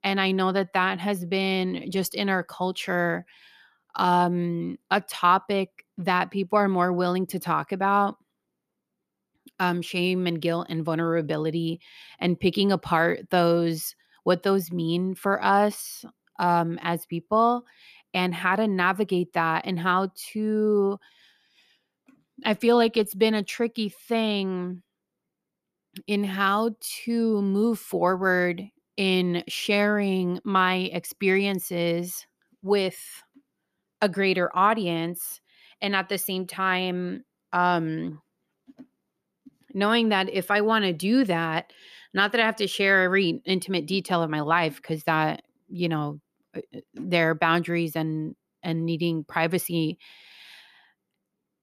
And I know that that has been just in our culture um a topic that people are more willing to talk about um shame and guilt and vulnerability and picking apart those what those mean for us um as people and how to navigate that and how to i feel like it's been a tricky thing in how to move forward in sharing my experiences with a greater audience and at the same time um, knowing that if i want to do that not that i have to share every intimate detail of my life because that you know there are boundaries and and needing privacy